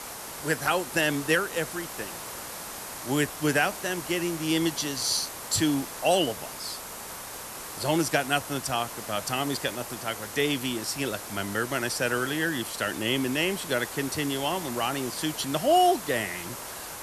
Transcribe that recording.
Without them, they're everything. With without them getting the images to all of us. Zona's got nothing to talk about. Tommy's got nothing to talk about. Davy and he like remember when I said earlier, you start naming names, you gotta continue on with Ronnie and Such and the whole gang.